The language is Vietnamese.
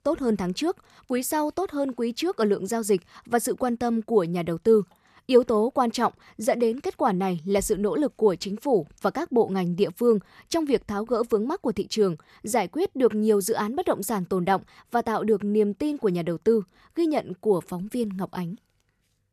tốt hơn tháng trước, quý sau tốt hơn quý trước ở lượng giao dịch và sự quan tâm của nhà đầu tư. Yếu tố quan trọng dẫn đến kết quả này là sự nỗ lực của chính phủ và các bộ ngành địa phương trong việc tháo gỡ vướng mắc của thị trường, giải quyết được nhiều dự án bất động sản tồn động và tạo được niềm tin của nhà đầu tư, ghi nhận của phóng viên Ngọc Ánh.